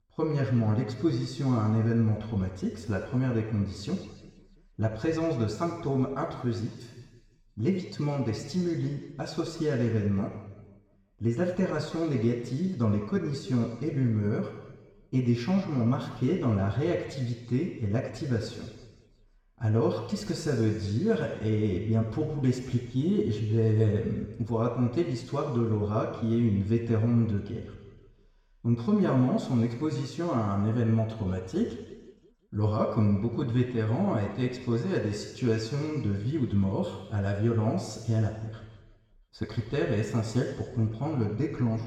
premièrement l'exposition à un événement traumatique, c'est la première des conditions, la présence de symptômes intrusifs, l'évitement des stimuli associés à l'événement, les altérations négatives dans les cognitions et l'humeur et des changements marqués dans la réactivité et l'activation. Alors, qu'est-ce que ça veut dire Et eh bien, pour vous l'expliquer, je vais vous raconter l'histoire de Laura qui est une vétérane de guerre. Donc premièrement, son exposition à un événement traumatique. Laura, comme beaucoup de vétérans, a été exposée à des situations de vie ou de mort, à la violence et à la perte. Ce critère est essentiel pour comprendre le